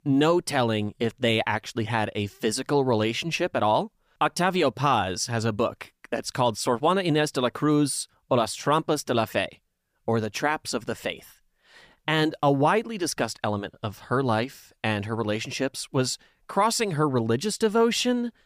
no telling if they actually had a physical relationship at all. Octavio Paz has a book that's called Sor Juana Inés de la Cruz o las Trampas de la Fe, or The Traps of the Faith. And a widely discussed element of her life and her relationships was crossing her religious devotion